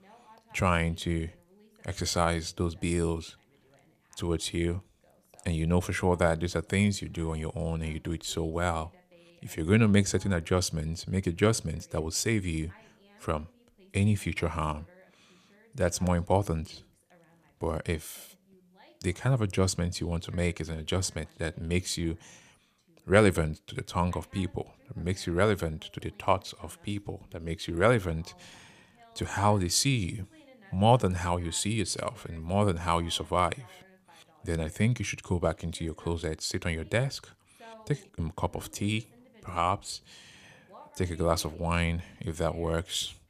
trying to exercise those bills towards you, and you know for sure that these are things you do on your own and you do it so well, if you're going to make certain adjustments, make adjustments that will save you from any future harm. That's more important. But if the kind of adjustments you want to make is an adjustment that makes you relevant to the tongue of people, that makes you relevant to the thoughts of people, that makes you relevant to how they see you more than how you see yourself and more than how you survive. Then I think you should go back into your closet, sit on your desk, take a cup of tea, perhaps, take a glass of wine if that works,